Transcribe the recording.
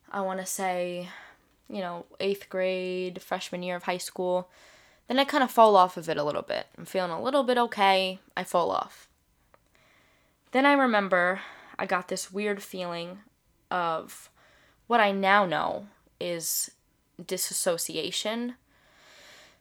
I want to say. You know, eighth grade, freshman year of high school, then I kind of fall off of it a little bit. I'm feeling a little bit okay, I fall off. Then I remember I got this weird feeling of what I now know is disassociation.